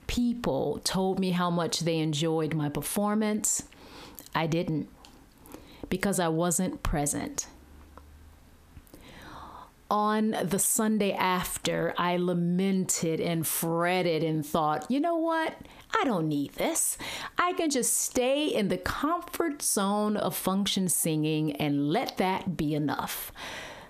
people told me how much they enjoyed my performance, I didn't because I wasn't present. On the Sunday after, I lamented and fretted and thought, you know what? I don't need this. I can just stay in the comfort zone of function singing and let that be enough.